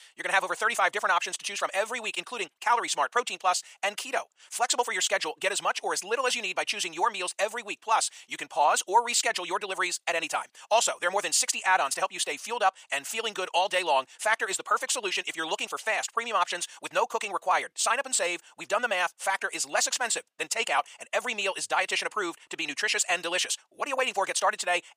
You're going to have over 35 different options to choose from every week, including Calorie Smart, Protein Plus, and Keto. Flexible for your schedule, get as much or as little as you need by choosing your meals every week. Plus, you can pause or reschedule your deliveries at any time. Also, there are more than 60 add ons to help you stay fueled up and feeling good all day long. Factor is the perfect solution if you're looking for fast, premium options with no cooking required. Sign up and save. We've done the math. Factor is less expensive then take out and every meal is dietitian approved to be nutritious and delicious what are you waiting for get started today